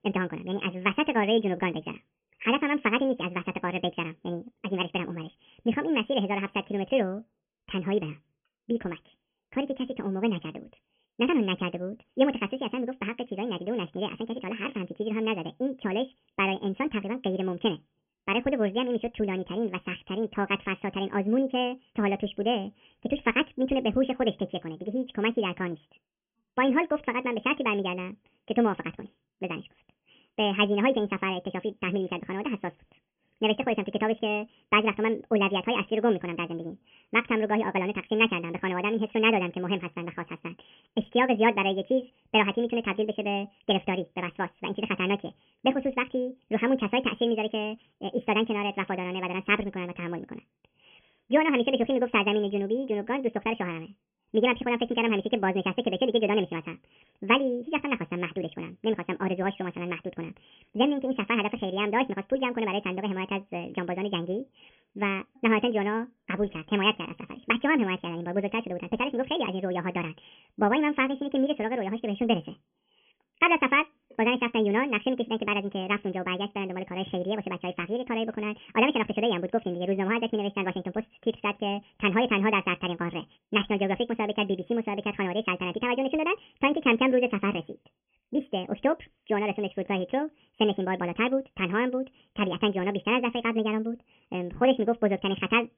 امتحان کنم یعنی از وسط قاره جنوبگان بگذرم هدفم هم, هم, فقط این نیست که از وسط قاره بگذرم یعنی از این ورش برم اون ورش میخوام این مسیر 1700 کیلومتری رو تنهایی برم بی کمک کاری که کسی تا اون موقع نکرده بود نه تنها نکرده بود یه متخصصی اصلا میگفت به حق چیزهایی ندیده و نشنیده اصلا کسی تا حالا حرف همچی چیزی رو هم نزده این چالش برای انسان تقریبا غیر ممکنه. برای خود ورزدی هم این میشد طولانی ترین و سخت ترین طاقت فرسا ترین آزمونی که تا حالا توش بوده که توش فقط میتونه به هوش خودش تکیه کنه دیگه هیچ کمکی در کار نیست با این حال گفت فقط من به شرطی برمیگردم که تو موافقت کنی به زنش گفت به هزینه هایی که این سفر اکتشافی تحمیل میکرد به خانواده حساس بود نوشته خودشم تو کتابش که بعضی وقتا من اولویت های اصلی رو گم میکنم در زندگیم وقتم رو گاهی عاقلانه تقسیم نکردم به خانوادم این حس رو ندادم که مهم هستند و خاص هستند اشتیاق زیاد برای یه چیز به راحتی میتونه تبدیل بشه به گرفتاری به وسواس و این چیز خطرناکیه به خصوص وقتی رو همون کسای تأثیر میذاره که ایستادن کنارت وفادارانه و دارن صبر میکنن و تحمل میکنن جوانا همیشه به شوخی میگفت سرزمین جنوبی جنوبگان دوست دختر شوهرمه میگه من پیش خودم فکر میکردم همیشه که بازنشسته که بشه دیگه جدا نمیشیم از هم ولی هیچ وقتم نخواستم محدودش کنم نمیخواستم آرزوهاش رو مثلا محدود کنم ضمن اینکه این سفر هدف خیریه هم داشت میخواست پول جمع کنه برای صندوق حمایت از جانبازان جنگی و نهایتا جونا قبول کرد حمایت کرد از سفرش بچه ها هم حمایت کردن این بار بزرگتر شده بودن پسرش میگفت خیلی از این رویاه ها دارن بابای من فرقش اینه که میره سراغ رویاه هاش که بهشون برسه قبل از سفر با زنش رفتن یونان نقشه میکشیدن که بعد از اینکه رفت اونجا و برگشت برن دنبال کارهای خیریه واسه بچه های فقیر کارایی کارهایی بکنن آدم شناخته شده هم بود گفتیم دیگه روزنامه ازش مینوشتن واشنگتن پست تیتر زد که تنهای تنها در سردترین قاره نشنال جوگرافیک مصاحبه کرد بی بی سی مصاحبه کرد خانواده سلطنتی توجه نشون دادن تا اینکه کم کم روز سفر رسید 20 اکتبر جوانا رسوندش فرودگاه هیترو سنش این بار بالاتر بود تنها هم بود طبیعتا جوانا بیشتر از دفعه قبل نگران بود خودش میگفت بزرگترین خطر